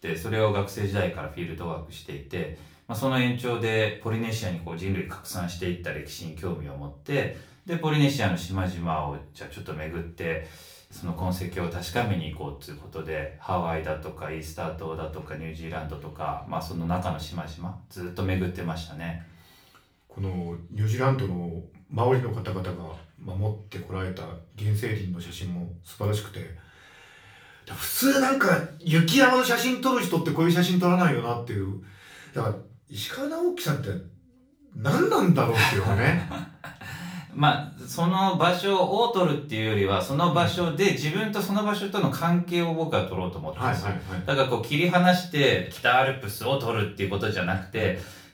てそれを学生時代からフィールドワークしていて、まあ、その延長でポリネシアにこう人類拡散していった歴史に興味を持ってでポリネシアの島々をじゃあちょっと巡ってその痕跡を確かめに行こうということでハワイだとかイースター島だとかニュージーランドとか、まあ、その中の島々ずっと巡ってましたね。このニュージーランドのマオリの方々が守ってこられた原生林の写真も素晴らしくて普通、なんか雪山の写真撮る人ってこういう写真撮らないよなっていうだから石川直樹さんって何なんだろうっていうのね。まあ、その場所を取るっていうよりはその場所で自分とその場所との関係を僕は取ろうと思ってるす、うんはいはいはい、だからこう切り離して北アルプスを取るっていうことじゃなくて、うん